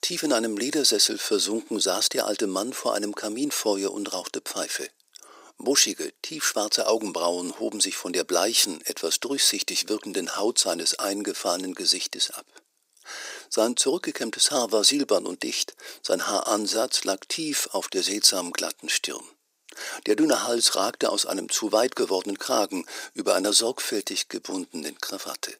Tief in einem Ledersessel versunken, saß der alte Mann vor einem Kaminfeuer und rauchte Pfeife. Muschige, tiefschwarze Augenbrauen hoben sich von der bleichen, etwas durchsichtig wirkenden Haut seines eingefahrenen Gesichtes ab. Sein zurückgekämmtes Haar war silbern und dicht, sein Haaransatz lag tief auf der seltsamen, glatten Stirn. Der dünne Hals ragte aus einem zu weit gewordenen Kragen über einer sorgfältig gebundenen Krawatte.